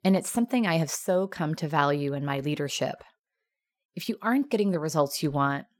And it's something I have so come to value in my leadership. If you aren't getting the results you want,